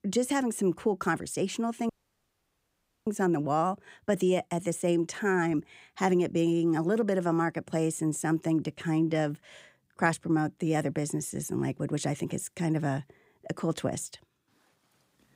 just having some cool conversational things on the wall but the at the same time having it being a little bit of a marketplace and something to kind of cross promote the other businesses in Lakewood which I think is kind of a, a cool twist.